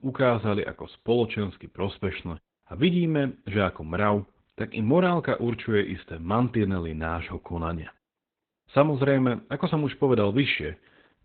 ukázali ako spoločensky prospešné a vidíme, že ako mrav, tak i morálka určuje isté mantinely nášho konania. Samozrejme, ako som už povedal vyššie,